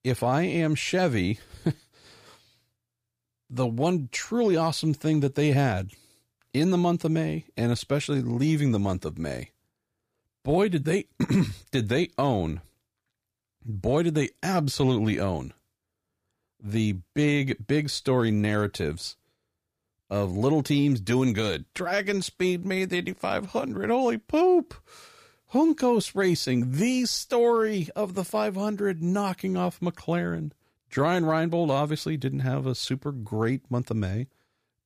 if I am Chevy the one truly awesome thing that they had in the month of May and especially leaving the month of May boy did they did they own Boy, did they absolutely own the big, big story narratives of little teams doing good. Dragon Speed made the eighty five hundred. Holy poop! Hunco's racing the story of the five hundred knocking off McLaren. Drian Reinbold obviously didn't have a super great month of May,